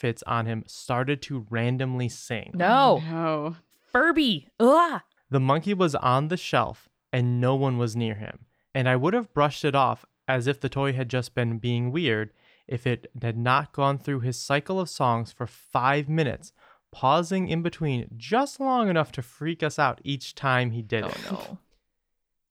on him started to randomly sing. No. No. Furby. Ugh. The monkey was on the shelf, and no one was near him, and I would have brushed it off. As if the toy had just been being weird, if it had not gone through his cycle of songs for five minutes, pausing in between just long enough to freak us out each time he did oh, it. No.